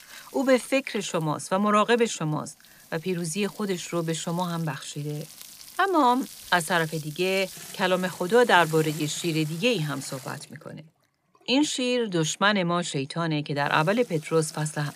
او به فکر شماست و مراقب شماست و پیروزی خودش رو به شما هم بخشیده. اما از طرف دیگه کلام خدا درباره شیر دیگه ای هم صحبت میکنه. این شیر دشمن ما شیطانه که در اول پتروس فصل